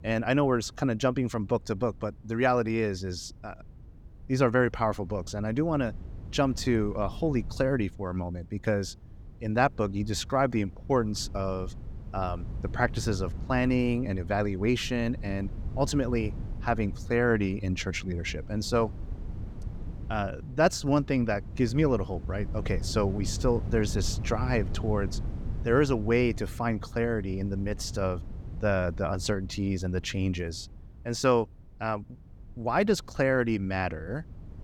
And I know we're kind of jumping from book to book, but the reality is is. Uh, these are very powerful books, and I do want to jump to uh, Holy Clarity for a moment because, in that book, you describe the importance of um, the practices of planning and evaluation, and ultimately having clarity in church leadership. And so, uh, that's one thing that gives me a little hope, right? Okay, so we still there's this drive towards there is a way to find clarity in the midst of the the uncertainties and the changes, and so. Um, why does clarity matter